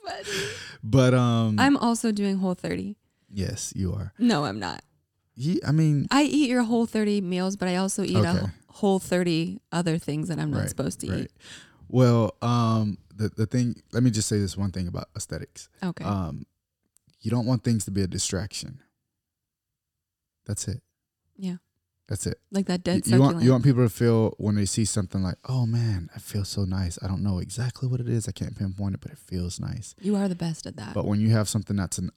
funny. But um, I'm also doing Whole 30. Yes, you are. No, I'm not. He, I mean, I eat your whole thirty meals, but I also eat okay. a whole thirty other things that I'm not right, supposed to right. eat. Well, um, the the thing, let me just say this one thing about aesthetics. Okay, Um, you don't want things to be a distraction. That's it. Yeah, that's it. Like that dead. You, you want you want people to feel when they see something like, oh man, I feel so nice. I don't know exactly what it is. I can't pinpoint it, but it feels nice. You are the best at that. But when you have something that's an